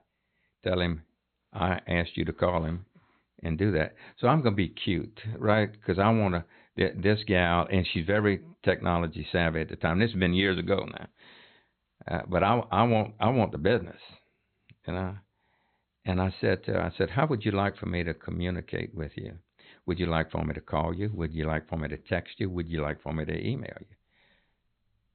tell him I asked you to call him. And do that. So I'm gonna be cute, right? Because I want to. This gal, and she's very technology savvy at the time. This has been years ago now, uh, but I, I, want, I want the business, you know. And I said to her, I said, "How would you like for me to communicate with you? Would you like for me to call you? Would you like for me to text you? Would you like for me to email you?"